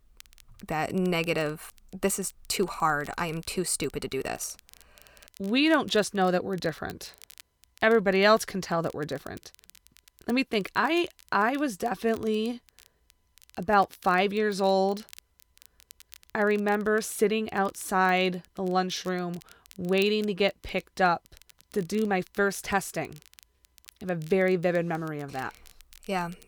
that negative this is too hard. I am too stupid to do this. We don't just know that we're different. Everybody else can tell that we're different. Let me think. I I was definitely about 5 years old i remember sitting outside the lunchroom waiting to get picked up to do my first testing i have a very vivid memory of that yeah